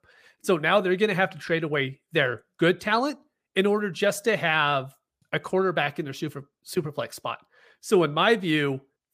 So now they're going to have to trade away their good talent in order just to have a quarterback in their super, super flex spot. So in my view,